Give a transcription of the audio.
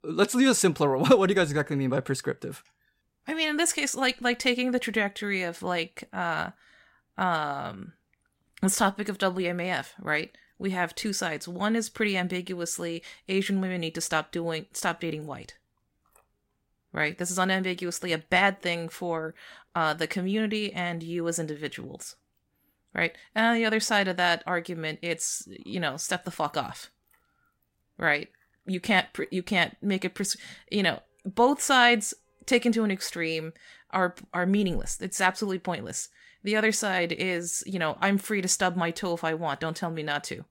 let's leave a simpler. What, what do you guys exactly mean by prescriptive? I mean, in this case, like like taking the trajectory of like uh, um, this topic of WMAF, right? We have two sides. One is pretty ambiguously Asian women need to stop doing stop dating white. right? This is unambiguously a bad thing for uh, the community and you as individuals. Right, and on the other side of that argument, it's you know, step the fuck off, right? You can't, pre- you can't make it. Pres- you know, both sides taken to an extreme are are meaningless. It's absolutely pointless. The other side is, you know, I'm free to stub my toe if I want. Don't tell me not to,